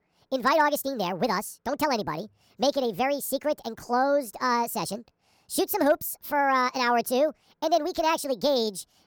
invite Augustine there with us don't tell anybody make it a very secret and closed uh session shoot some hoops for uh an hour or two and then we can actually gauge